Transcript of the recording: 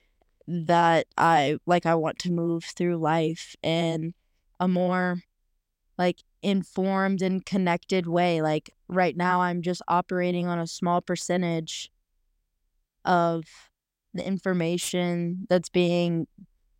that I like, I want to move through life in a more like informed and connected way like right now i'm just operating on a small percentage of the information that's being